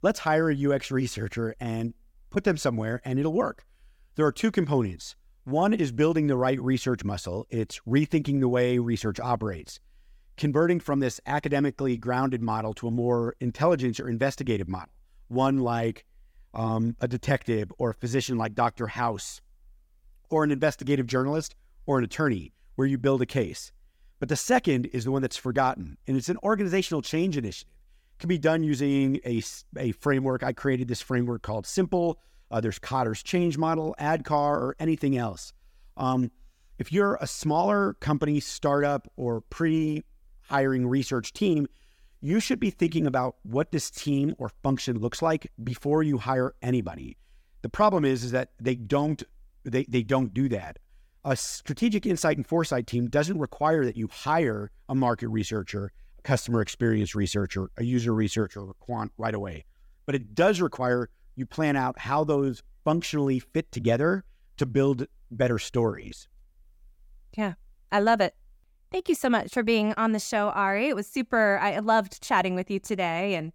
let's hire a ux researcher and Put them somewhere and it'll work. There are two components. One is building the right research muscle, it's rethinking the way research operates, converting from this academically grounded model to a more intelligence or investigative model, one like um, a detective or a physician like Dr. House, or an investigative journalist or an attorney where you build a case. But the second is the one that's forgotten, and it's an organizational change initiative. Can be done using a, a framework. I created this framework called Simple. Uh, there's Cotter's Change Model, Ad Car, or anything else. Um, if you're a smaller company, startup, or pre-hiring research team, you should be thinking about what this team or function looks like before you hire anybody. The problem is is that they don't they they don't do that. A strategic insight and foresight team doesn't require that you hire a market researcher customer experience research or a user researcher or quant right away. but it does require you plan out how those functionally fit together to build better stories. Yeah, I love it. Thank you so much for being on the show Ari it was super I loved chatting with you today and